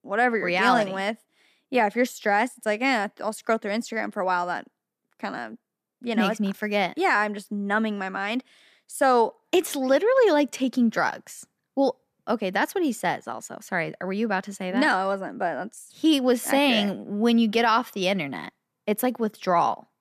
whatever you're Reality. dealing with yeah if you're stressed it's like yeah I'll scroll through instagram for a while that kind of you know makes me forget yeah i'm just numbing my mind so it's literally like taking drugs well Okay, that's what he says also. Sorry, were you about to say that? No, I wasn't, but that's. He was accurate. saying when you get off the internet, it's like withdrawal.